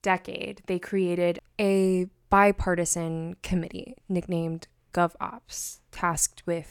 decade, they created a bipartisan committee nicknamed GovOps, tasked